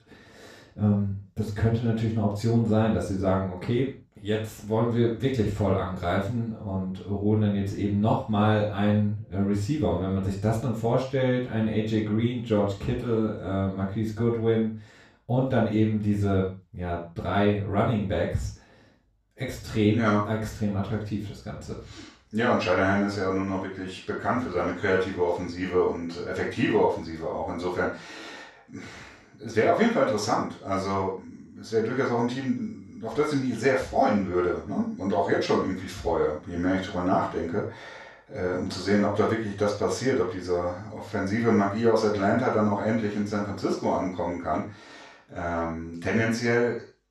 das könnte natürlich eine Option sein, dass sie sagen, okay, jetzt wollen wir wirklich voll angreifen und holen dann jetzt eben noch mal einen äh, Receiver. Und wenn man sich das dann vorstellt, ein AJ Green, George Kittle, äh, Marquise Goodwin und dann eben diese ja, drei Running Backs. Extrem, ja. extrem attraktiv das Ganze. Ja, und Scheiderheim ist ja nun noch wirklich bekannt für seine kreative Offensive und effektive Offensive auch. Insofern es wäre auf jeden Fall interessant. Also es wäre durchaus auch ein Team, auf das ich mich sehr freuen würde. Ne? Und auch jetzt schon irgendwie freue, je mehr ich drüber nachdenke, äh, um zu sehen, ob da wirklich das passiert, ob diese offensive Magie aus Atlanta dann auch endlich in San Francisco ankommen kann. Ähm, tendenziell